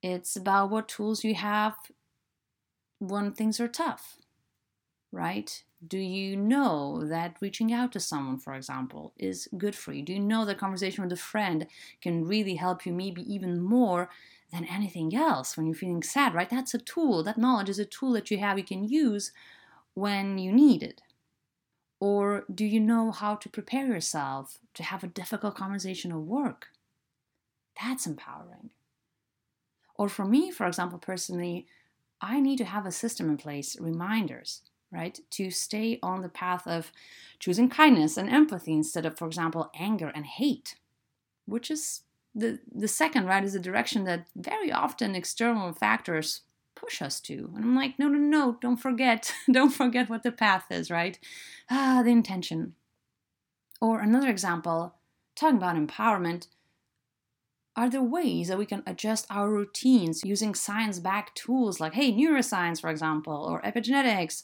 It's about what tools you have when things are tough, right? Do you know that reaching out to someone, for example, is good for you? Do you know that conversation with a friend can really help you, maybe even more than anything else when you're feeling sad, right? That's a tool. That knowledge is a tool that you have, you can use when you need it. Or do you know how to prepare yourself to have a difficult conversation or work? That's empowering. Or for me, for example, personally, I need to have a system in place, reminders, right? To stay on the path of choosing kindness and empathy instead of, for example, anger and hate. Which is the, the second right is the direction that very often external factors Push us to. And I'm like, no, no, no, don't forget. Don't forget what the path is, right? Ah, the intention. Or another example, talking about empowerment, are there ways that we can adjust our routines using science backed tools like, hey, neuroscience, for example, or epigenetics